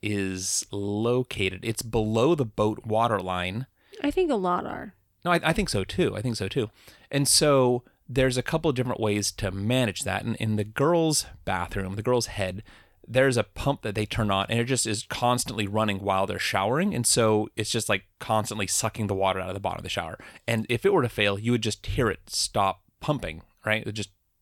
is located, it's below the boat water line. I think a lot are. No, I, I think so too. I think so too. And so there's a couple of different ways to manage that. And in, in the girls' bathroom, the girls' head, there's a pump that they turn on and it just is constantly running while they're showering. And so it's just like constantly sucking the water out of the bottom of the shower. And if it were to fail, you would just hear it stop pumping, right? It would just